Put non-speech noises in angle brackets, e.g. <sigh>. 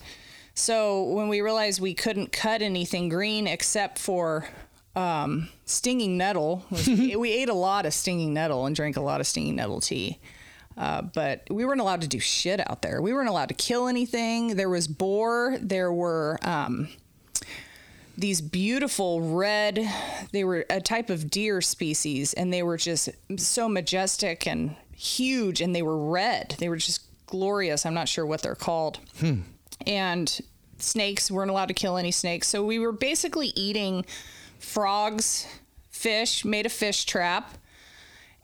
So when we realized we couldn't cut anything green except for um, stinging nettle, <laughs> we, ate, we ate a lot of stinging nettle and drank a lot of stinging nettle tea. Uh, but we weren't allowed to do shit out there. We weren't allowed to kill anything. There was boar. There were um, these beautiful red, they were a type of deer species, and they were just so majestic and huge, and they were red. They were just glorious i'm not sure what they're called hmm. and snakes weren't allowed to kill any snakes so we were basically eating frogs fish made a fish trap